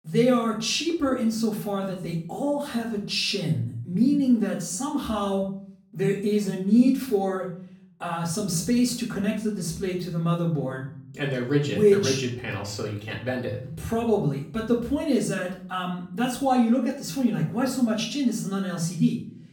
they are cheaper insofar that they all have a chin, meaning that somehow there is a need for uh, some space to connect the display to the motherboard. And they're rigid, the rigid panels, so you can't bend it. Probably. But the point is that um, that's why you look at this phone, you're like, why so much chin? This is not an L C D.